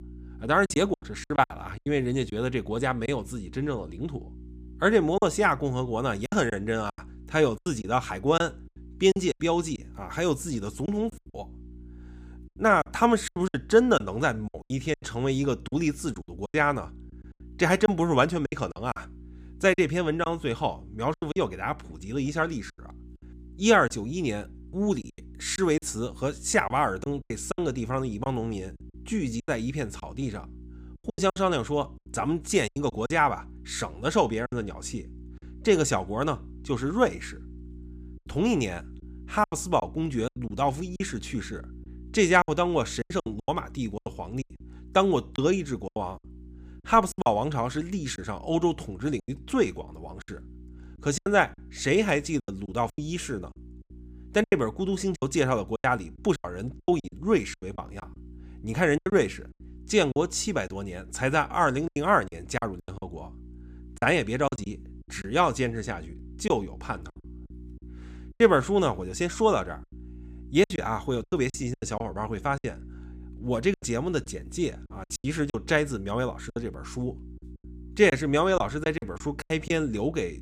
，啊，当然结果是失败了啊，因为人家觉得这国家没有自己真正的领土。而这摩洛西亚共和国呢也很认真啊，它有自己的海关、边界标记啊，还有自己的总统府。那他们是不是真的能在某一天成为一个独立自主的国家呢？这还真不是完全没可能啊。在这篇文章最后，苗师傅又给大家普及了一下历史1一二九一年。乌里、施维茨和夏瓦尔登这三个地方的一帮农民聚集在一片草地上，互相商量说：“咱们建一个国家吧，省得受别人的鸟气。”这个小国呢，就是瑞士。同一年，哈布斯堡公爵鲁道夫一世去世。这家伙当过神圣罗马帝国的皇帝，当过德意志国王。哈布斯堡王朝是历史上欧洲统治领域最广的王室。可现在，谁还记得鲁道夫一世呢？但这本《孤独星球》介绍的国家里，不少人都以瑞士为榜样。你看人家瑞士，建国七百多年才在二零零二年加入联合国。咱也别着急，只要坚持下去，就有盼头。这本书呢，我就先说到这儿。也许啊，会有特别细心的小伙伴会发现，我这个节目的简介啊，其实就摘自苗伟老师的这本书。这也是苗伟老师在这本书开篇留给